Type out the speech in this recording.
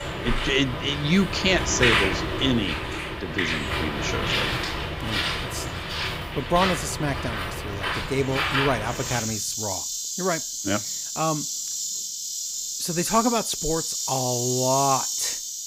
it, it, it you can't say there's any division between the shows right now. I know. It's silly. But Braun is a SmackDown wrestler though. But Gable, you're right. Alpha Academy's Raw. You're right. Yeah. Um so they talk about sports a lot,